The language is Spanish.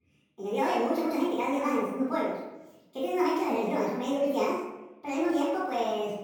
En el día de hoy hay mucha, mucha gente, cada día más en nuestros mismos pueblos, que tienen una mezcla de religiones. Son medio cristianas, pero al mismo tiempo pues